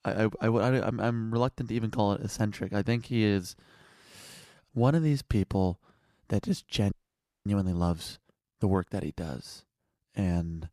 um, I, reluctant to even call it eccentric. I think he is one of these people that just genuinely loves the work that he does, and